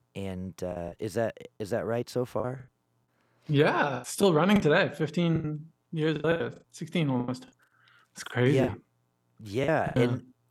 and uh, is, that, is that right so far? yeah, it's still running today, 15 years later, 16 almost. it's crazy. yeah. yeah. yeah. and